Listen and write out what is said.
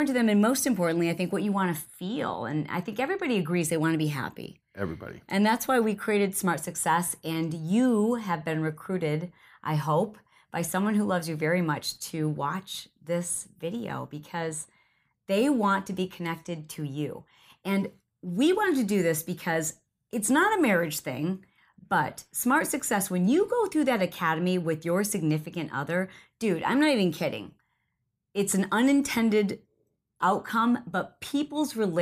to them and most importantly I think what you want to feel and I think everybody agrees they want to be happy everybody and that's why we created smart success and you have been recruited I hope by someone who loves you very much to watch this video because they want to be connected to you and We wanted to do this because it's not a marriage thing, but smart success, when you go through that academy with your significant other, dude, I'm not even kidding. It's an unintended outcome, but people's